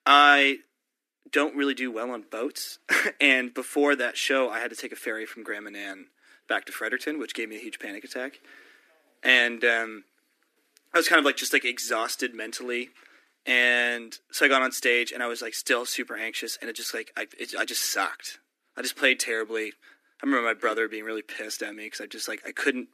I don't really do well on boats. and before that show I had to take a ferry from Graham Ann back to Fredericton, which gave me a huge panic attack. And um I was kind of like just like exhausted mentally and so i got on stage and i was like still super anxious and it just like i it, i just sucked i just played terribly i remember my brother mm-hmm. being really pissed at me cuz i just like i couldn't